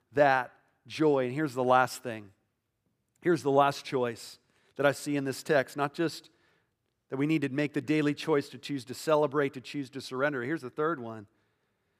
that joy. And here's the last thing. Here's the last choice that I see in this text, not just that we need to make the daily choice to choose to celebrate, to choose to surrender. Here's the third one.